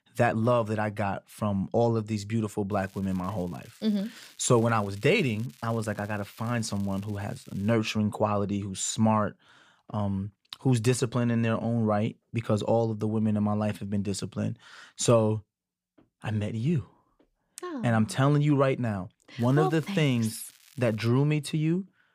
that love that I got from all of these beautiful black women my whole life. Mm-hmm. So when I was dating, I was like, I gotta find someone who has a nurturing quality, who's smart, um, who's disciplined in their own right, because all of the women in my life have been disciplined. So I met you. Oh. And I'm telling you right now, one oh, of the thanks. things that drew me to you.